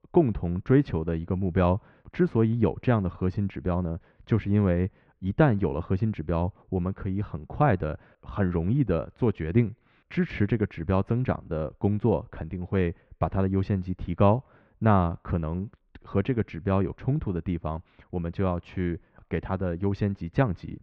共同追求的一个目标。之所以有这样的核心指标呢，就是因为一旦有了核心指标，我们可以很快的、很容易的做决定，支持这个指标增长的工作肯定会把它的优先级提高，那可能。和这个指标有冲突的地方，我们就要去给它的优先级降级